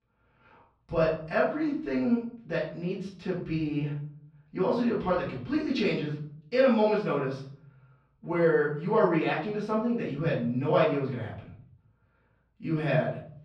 But everything that needs to be, you also need a part that completely changes in a moment's notice where you are reacting to something that you had no idea was gonna happen you had